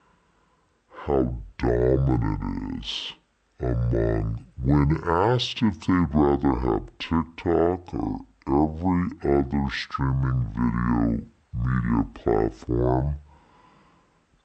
how dominant it is among when asked if they 'd rather have TikTok or every other streaming video media platform,